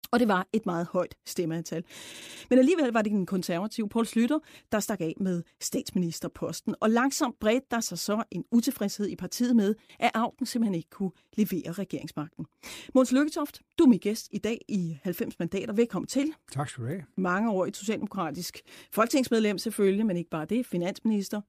og det var et meget højt stemmeantal. Men alligevel var det en konservativ. polslytter, Slytter der stak af med statsministerposten, og langsomt bredte der sig så en utilfredshed i partiet med, at Arvten simpelthen ikke kunne levere regeringsmagten. Måns Lykketoft, du er min gæst i dag i 90 Mandater. Velkommen til. Tak skal du have. Mange år i et socialdemokratisk folketingsmedlem selvfølgelig, men ikke bare det. Finansminister,